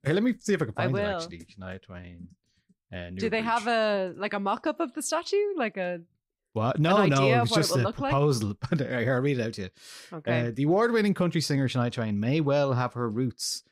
at. Hey, let me see if I can find I it, actually. Shania Twain. Uh, Do Beach. they have, a like, a mock-up of the statue? Like a... What? no, no, what it was just a proposal. i'll like? read it out to you. okay, uh, the award-winning country singer shania twain may well have her roots.